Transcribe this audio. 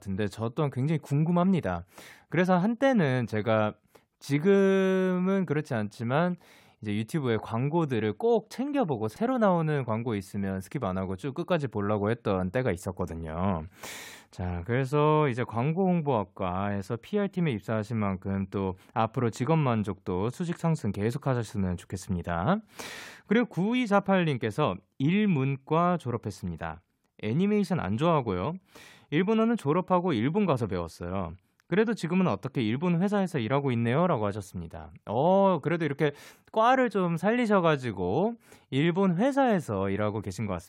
저 또한 굉장히 궁금합니다. 그래서 한때는 제가 지금은 그렇지 않지만 이제 유튜브에 광고들을 꼭 챙겨보고 새로 나오는 광고 있으면 스킵 안 하고 쭉 끝까지 보려고 했던 때가 있었거든요. 자, 그래서 이제 광고홍보학과에서 PR팀에 입사하신 만큼 또 앞으로 직업 만족도 수직상승 계속 하셨으면 좋겠습니다. 그리고 9248님께서 일문과 졸업했습니다. 애니메이션 안 좋아하고요. 일본어는 졸업하고 일본 가서 배웠어요. 그래도 지금은 어떻게 일본 회사에서 일하고 있네요라고 하셨습니다. 어 그래도 이렇게 과를 좀 살리셔가지고 일본 회사에서 일하고 계신 것